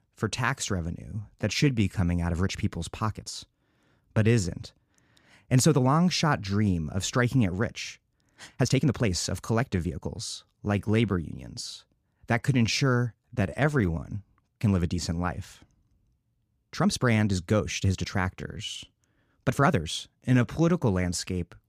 for tax revenue that should be coming out of rich people's pockets but isn't. And so the long-shot dream of striking it rich has taken the place of collective vehicles like labor unions that could ensure that everyone can live a decent life. Trump's brand is gauche to his detractors. But for others, in a political landscape